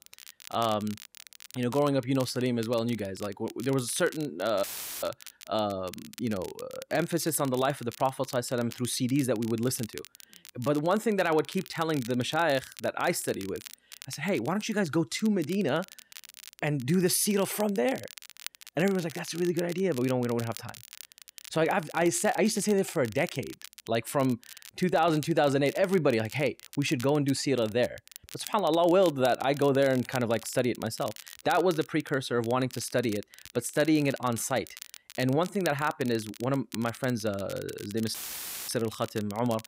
you know, growing up, you know, Salim as well, and you guys, like, w- there was a certain uh, uh, you know uh, emphasis on the life of the prophets. I said through CDs that we would listen to. But one thing that I would keep telling the mashayikh that I studied with, I said, Hey, why don't you guys go to Medina and do the seerah from there? And everyone's like, That's a really good idea, but we don't, we don't have time. So I I've, I, said, I used to say that for a decade, like from 2000, 2008, everybody like, Hey, we should go and do seerah there. But SubhanAllah willed that I go there and kind of like study it myself. That was the precursor of wanting to study it, but studying it on site. And one thing that happened is one of my friends, his name is Sir Al Khatim Umar